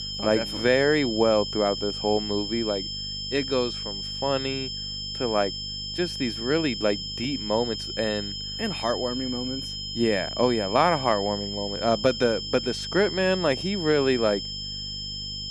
oh, like definitely. very well throughout this whole movie like it goes from funny to like just these really like deep moments and and heartwarming moments yeah oh yeah a lot of heartwarming moments uh, but the but the script man like he really like